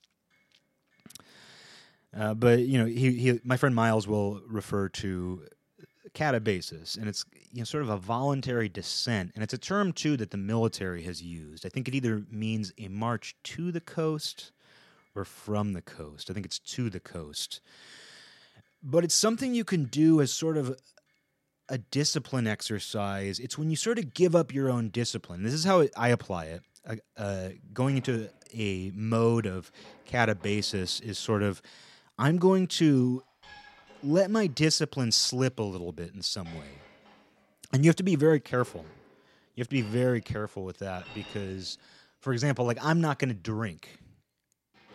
Uh, but you know, he, he, my friend Miles, will refer to. Catabasis, and it's you know, sort of a voluntary descent. And it's a term, too, that the military has used. I think it either means a march to the coast or from the coast. I think it's to the coast. But it's something you can do as sort of a discipline exercise. It's when you sort of give up your own discipline. This is how I apply it. Uh, going into a mode of catabasis is sort of, I'm going to. Let my discipline slip a little bit in some way. And you have to be very careful. You have to be very careful with that because, for example, like I'm not going to drink